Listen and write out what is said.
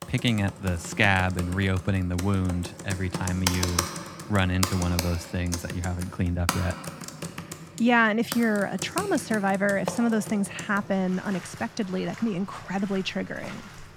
picking at the scab and reopening the wound every time you run into one of those things that you haven't cleaned up yet. Yeah. And if you're a trauma survivor, if some of those things happen unexpectedly, that can be incredibly triggering